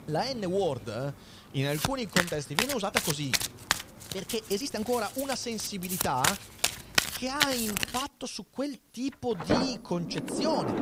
La N-Word in alcuni contesti viene usata così perché esiste ancora una sensibilità che ha impatto su quel tipo di concezione